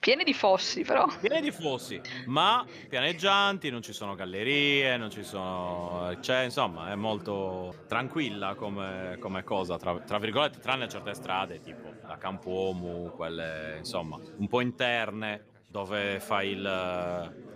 Piene di fossi, però. Piene di fossi, ma pianeggianti, non ci sono gallerie, non ci sono... Cioè, insomma, è molto tranquilla come, come cosa, tra, tra virgolette, tranne certe strade, tipo la Campuomu, quelle, insomma, un po' interne, dove fai il...